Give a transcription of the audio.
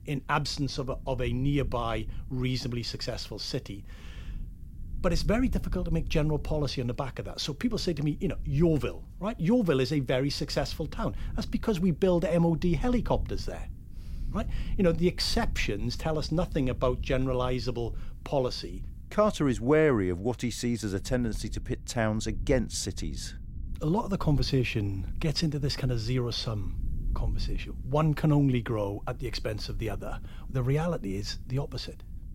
in absence of a, of a nearby reasonably successful city. But it's very difficult to make general policy on the back of that. So people say to me, you know, Yourville, right? Yourville is a very successful town. That's because we build MOD helicopters there. Right? you know the exceptions tell us nothing about generalisable policy carter is wary of what he sees as a tendency to pit towns against cities. a lot of the conversation gets into this kind of zero sum conversation one can only grow at the expense of the other the reality is the opposite.